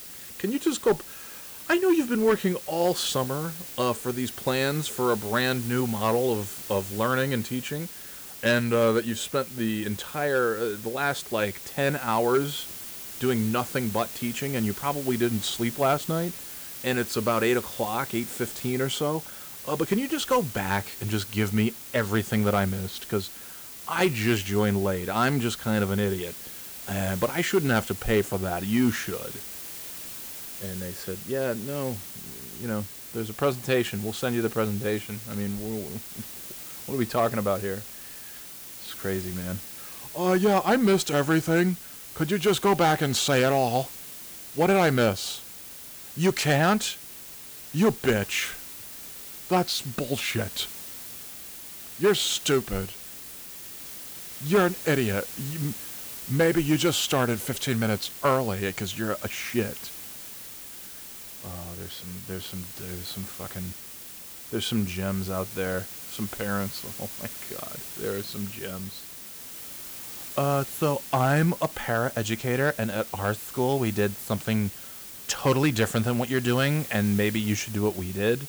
Can you just scope I know you've been working all summer uh, for these plans for a brand new model of of learning and teaching. And uh, that you've spent the entire uh, the last like ten hours doing nothing but teaching, and you probably didn't sleep last night. And it's about eight o'clock, eight fifteen or so. Uh, but can you just go back and just give me everything that I missed? Because I just joined late. I'm just kind of an idiot. Uh, but I shouldn't have to pay for that. You should. And they said, Yeah, no, you know, there's a presentation. We'll send you the presentation. I mean, what are we talking about here? It's crazy man uh yeah i missed everything could you just go back and say it all what did i miss you can't you bitch that's bullshit you're stupid you're an idiot you, maybe you just started 15 minutes early because you're a shit oh uh, there's some there's some there's some fucking there's some gems out there some parents oh my god there are some gems uh, so i'm a para educator and at our school we did something totally different than what you're doing and maybe you should do what we did